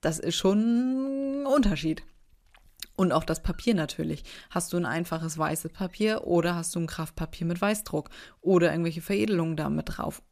Das ist schon ein Unterschied. Und auch das Papier natürlich. Hast du ein einfaches weißes Papier oder hast du ein Kraftpapier mit Weißdruck oder irgendwelche Veredelungen da mit drauf?